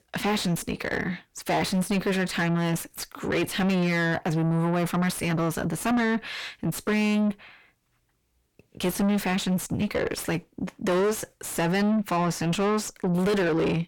a fashion sneaker. Fashion sneakers are timeless. It's a great time of year as we move away from our sandals of the summer and spring. Get some new fashion sneakers. Like those seven fall essentials literally